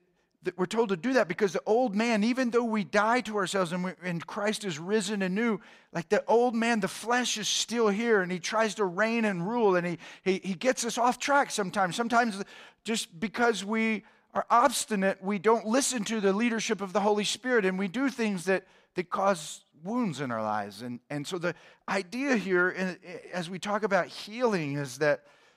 that we're told to do that because the old man, even though we die to ourselves and, we, and Christ is risen anew, like the old man, the flesh is still here and he tries to reign and rule and he, he, he gets us off track sometimes. Sometimes, just because we are obstinate, we don't listen to the leadership of the Holy Spirit and we do things that, that cause wounds in our lives. And, and so, the idea here, as we talk about healing, is that,